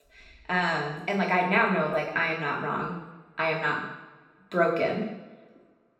Um and like I now know like I am not wrong. I am not broken.